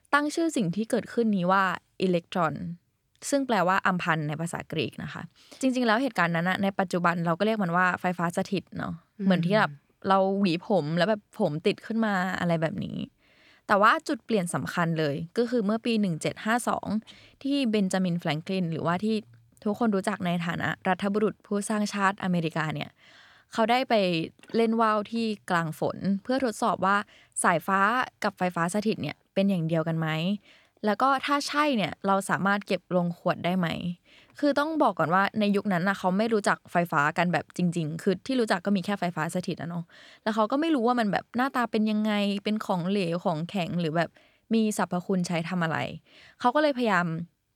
ตั้งชื่อสิ่งที่เกิดขึ้นนี้ว่าอิเล็กตรอนซึ่งแปลว่าอัมพันในภาษากรีกนะคะจริงๆแล้วเหตุการณ์นั้นนะในปัจจุบันเราก็เรียกมันว่าไฟฟ้าสถิตเนาะ เหมือนที่แบบเราหวีผมแล้วแบบผมติดขึ้นมาอะไรแบบนี้แต่ว่าจุดเปลี่ยนสำคัญเลยก็คือเมื่อปี1752ที่เบนจามินแฟรงคลินหรือว่าที่ทุกคนรู้จักในฐานะรัฐบุรุษผู้สร้างชาติอเมริกาเนี่ยเขาได้ไปเล่นวาวที่กลางฝนเพื่อทดสอบว่าสายฟ้ากับไฟฟ้าสถิตเนี่ยเป็นอย่างเดียวกันไหมแล้วก็ถ้าใช่เนี่ยเราสามารถเก็บลงขวดได้ไหมคือต้องบอกก่อนว่าในยุคนั้นอนะเขาไม่รู้จักไฟฟ้ากันแบบจริงๆคือที่รู้จักก็มีแค่ไฟฟ้าสถิตนะเนาะแล้วเขาก็ไม่รู้ว่ามันแบบหน้าตาเป็นยังไงเป็นของเหลวของแข็งหรือแบบมีสรรพคุณใช้ทําอะไรเขาก็เลยพยายามเ